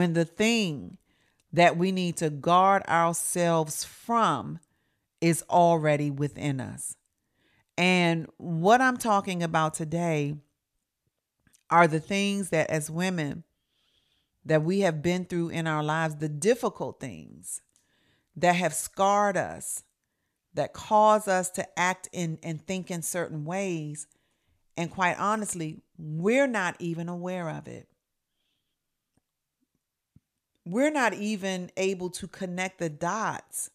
the thing that we need to guard ourselves from is already within us and what i'm talking about today are the things that as women that we have been through in our lives the difficult things that have scarred us that cause us to act in and think in certain ways and quite honestly we're not even aware of it we're not even able to connect the dots